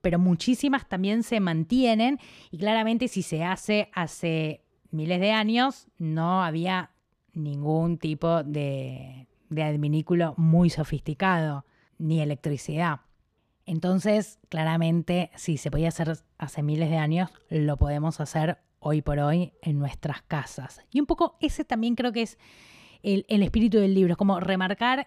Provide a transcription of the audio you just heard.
pero muchísimas también se mantienen y claramente si se hace hace miles de años no había ningún tipo de de adminículo muy sofisticado ni electricidad entonces claramente si se podía hacer hace miles de años lo podemos hacer hoy por hoy en nuestras casas. Y un poco ese también creo que es el, el espíritu del libro, es como remarcar